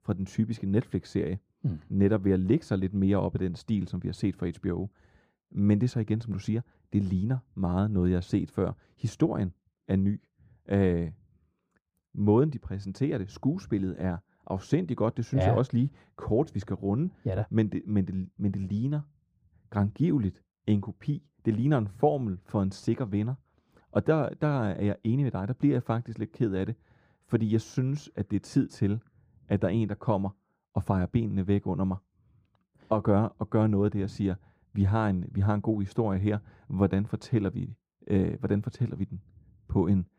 fra den typiske Netflix-serie. Mm. netop ved at lægge sig lidt mere op i den stil som vi har set fra HBO men det er så igen som du siger, det ligner meget noget jeg har set før, historien er ny Æh, måden de præsenterer det, skuespillet er afsindig godt, det synes ja. jeg også lige kort vi skal runde ja, men, det, men, det, men det ligner grangivligt en kopi det ligner en formel for en sikker vinder og der, der er jeg enig med dig der bliver jeg faktisk lidt ked af det fordi jeg synes at det er tid til at der er en der kommer og fejrer benene væk under mig. Og gøre gør noget af det, jeg siger, vi har, en, vi har en god historie her, hvordan fortæller vi, øh, hvordan fortæller vi den på en,